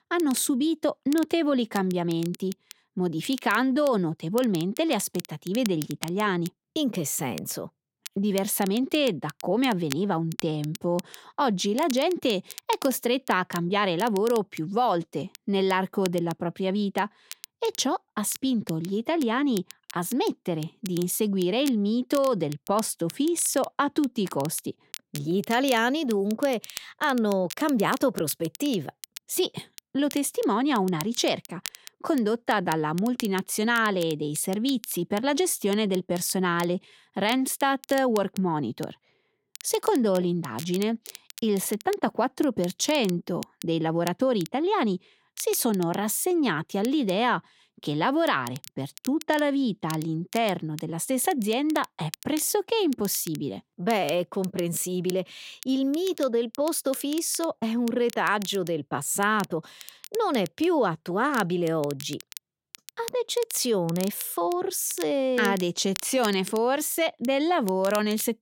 hanno subito notevoli cambiamenti, modificando notevolmente le aspettative degli italiani. In che senso? Diversamente da come avveniva un tempo, oggi la gente è costretta a cambiare lavoro più volte nell'arco della propria vita e ciò ha spinto gli italiani a smettere di inseguire il mito del posto fisso a tutti i costi. Gli italiani dunque hanno cambiato prospettiva. Sì, lo testimonia una ricerca. Condotta dalla multinazionale dei servizi per la gestione del personale, RENSTAT Work Monitor. Secondo l'indagine, il 74% dei lavoratori italiani si sono rassegnati all'idea che lavorare per tutta la vita all'interno della stessa azienda è pressoché impossibile. Beh, è comprensibile. Il mito del posto fisso è un retaggio del passato. Non è più attuabile oggi. Ad eccezione, forse... Ad eccezione, forse, del lavoro nel